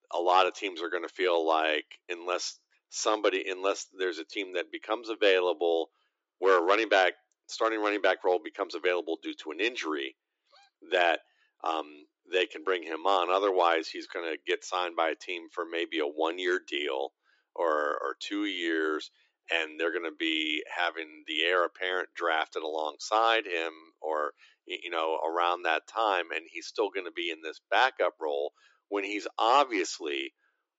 a lot of teams are going to feel like, unless somebody, unless there's a team that becomes available where a running back, starting running back role becomes available due to an injury, that um, they can bring him on. Otherwise, he's going to get signed by a team for maybe a one year deal or, or two years and they're going to be having the heir apparent drafted alongside him or you know around that time and he's still going to be in this backup role when he's obviously